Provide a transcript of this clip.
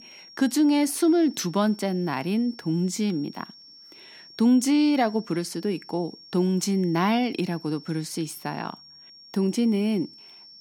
그 중에 22번째 날인 동지입니다. 동지라고 부를 수도 있고, 동진날이라고도 부를 수 있어요. 동지는